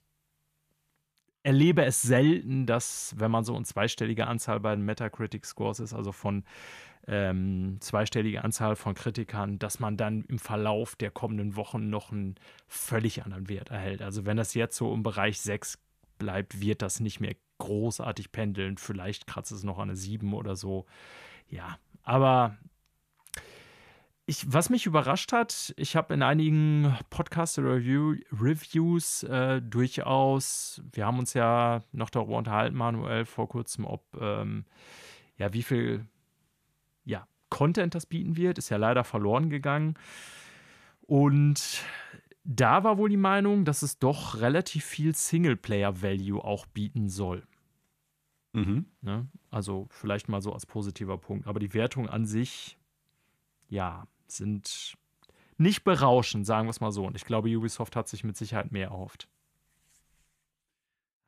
Erlebe es selten, dass, wenn man so eine zweistellige Anzahl bei den Metacritic Scores ist, also von ähm, zweistelliger Anzahl von Kritikern, dass man dann im Verlauf der kommenden Wochen noch einen völlig anderen Wert erhält. Also, wenn das jetzt so im Bereich 6 bleibt, wird das nicht mehr großartig pendeln. Vielleicht kratzt es noch eine 7 oder so. Ja, aber. Ich, was mich überrascht hat, ich habe in einigen Podcast-Reviews Review, äh, durchaus, wir haben uns ja noch darüber unterhalten, Manuel, vor kurzem, ob, ähm, ja, wie viel ja, Content das bieten wird. Ist ja leider verloren gegangen. Und da war wohl die Meinung, dass es doch relativ viel Singleplayer-Value auch bieten soll. Mhm. Ja, also vielleicht mal so als positiver Punkt. Aber die Wertung an sich, ja sind nicht berauschend, sagen wir es mal so. Und ich glaube, Ubisoft hat sich mit Sicherheit mehr erhofft.